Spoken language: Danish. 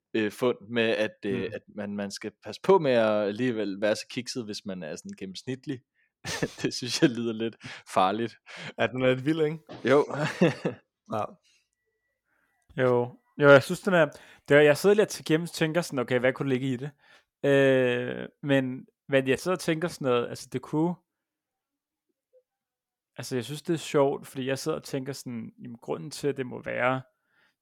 øh, fund med, at, øh, mm. at man, man skal passe på med at alligevel være så kikset, hvis man er sådan gennemsnitlig. det synes jeg lyder lidt farligt. Er den lidt vild, ikke? Jo. ja. Jo. Jo, jeg synes den er... Det er jeg sidder lige og tænker sådan, okay, hvad kunne ligge i det? Øh, men, hvad jeg sidder og tænker sådan noget, altså det kunne... Altså, jeg synes, det er sjovt, fordi jeg sidder og tænker sådan, i grunden til, at det må være